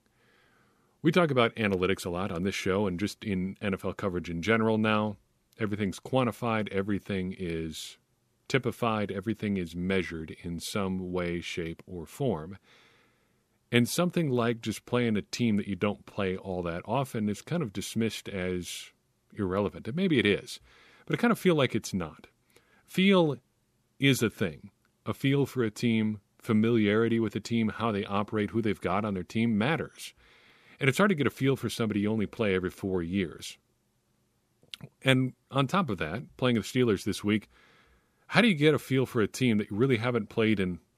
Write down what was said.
We talk about analytics a lot on this show and just in NFL coverage in general now. Everything's quantified, everything is typified, everything is measured in some way, shape, or form. And something like just playing a team that you don't play all that often is kind of dismissed as irrelevant. And maybe it is, but I kind of feel like it's not. Feel is a thing. A feel for a team, familiarity with a team, how they operate, who they've got on their team matters. And it's hard to get a feel for somebody you only play every four years. And on top of that, playing the Steelers this week, how do you get a feel for a team that you really haven't played in